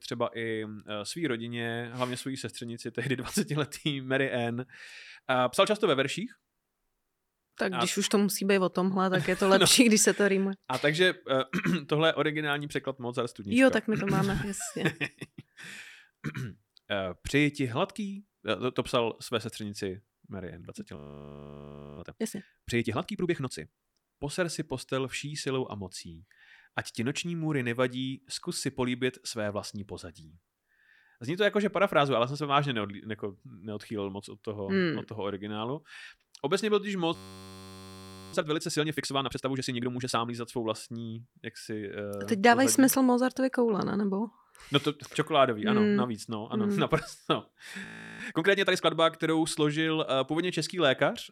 třeba i svý rodině, hlavně svojí sestřenici, tehdy 20-letý Mary Ann. psal často ve verších. Tak když a... už to musí být o tomhle, tak je to lepší, no. když se to rýmuje. A takže tohle je originální překlad moc za Jo, tak my to máme, jasně. Přeji hladký, to, psal své sestřenici Mary Ann, 20 leté. Jasně. Přeji hladký průběh noci. Poser si postel vší silou a mocí ať ti noční můry nevadí, zkus si políbit své vlastní pozadí. Zní to jako, že parafrázu, ale jsem se vážně neodlí, neko, neodchýlil moc od toho, hmm. od toho originálu. Obecně byl když Mozart velice silně fixován na představu, že si někdo může sám lízat svou vlastní, jak si... Eh, teď dávají smysl Mozartovi koulana, nebo... No to čokoládový, ano. Navíc, no, Ano, mm-hmm. naprosto. No. Konkrétně je tady skladba, kterou složil uh, původně český lékař,